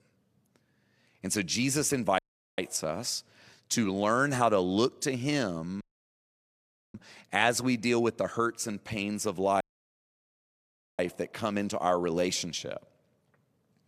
and so jesus invites us to learn how to look to him as we deal with the hurts and pains of life that come into our relationship